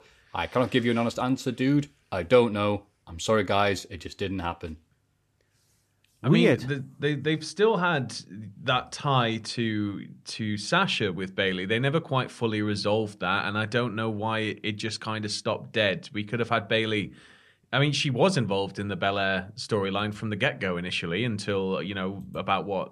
I cannot give you an honest answer, dude. I don't know. I'm sorry, guys. It just didn't happen. I Weird. mean, the, they they've still had that tie to to Sasha with Bailey. They never quite fully resolved that, and I don't know why it just kind of stopped dead. We could have had Bailey. I mean, she was involved in the Bel Air storyline from the get-go initially until, you know, about what,